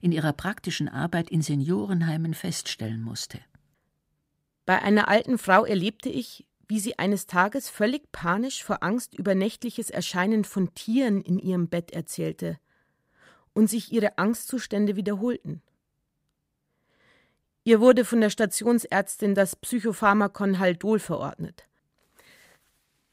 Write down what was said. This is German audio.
in ihrer praktischen Arbeit in Seniorenheimen feststellen musste. Bei einer alten Frau erlebte ich wie sie eines Tages völlig panisch vor Angst über nächtliches Erscheinen von Tieren in ihrem Bett erzählte und sich ihre Angstzustände wiederholten. Ihr wurde von der Stationsärztin das Psychopharmakon Haldol verordnet.